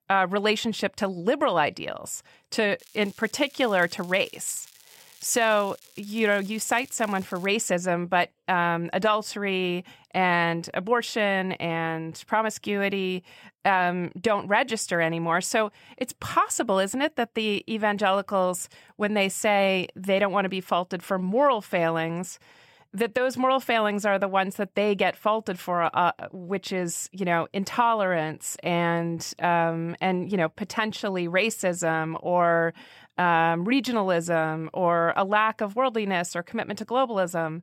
uh, relationship to liberal ideals, to, in particular, to race. So you know you cite someone for racism, but um, adultery and abortion and promiscuity um, don't register anymore. So it's possible, isn't it, that the evangelicals, when they say they don't want to be faulted for moral failings, that those moral failings are the ones that they get faulted for, uh, which is you know intolerance and um, and you know potentially racism or. Um, regionalism, or a lack of worldliness, or commitment to